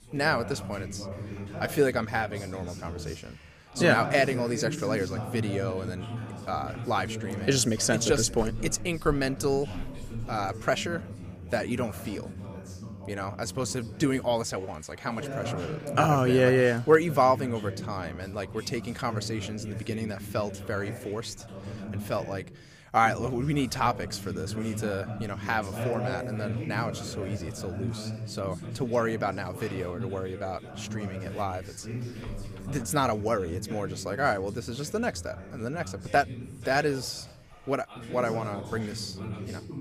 now at this point, it's I feel like I'm having a normal conversation. So yeah. now adding all these extra layers like video and then uh, live streaming, it just makes sense at just, this point. It's incremental uh, pressure that you don't feel. You know, as opposed to doing all this at once, like how much pressure would it? Oh been? yeah, like yeah. We're evolving over time, and like we're taking conversations in the beginning that felt very forced, and felt like, all right, look, we need topics for this. We need to, you know, have a format. And then now it's just so easy. It's so loose. So to worry about now video or to worry about streaming it live, it's it's not a worry. It's more just like, all right, well, this is just the next step and the next step. But that that is what what I want to bring this. You know